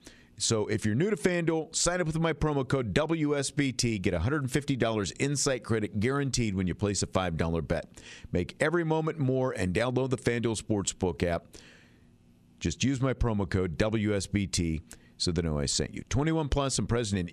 So, if you're new to FanDuel, sign up with my promo code WSBT. Get $150 in site credit guaranteed when you place a $5 bet. Make every moment more and download the FanDuel Sportsbook app. Just use my promo code WSBT so they know I sent you. 21 plus and present in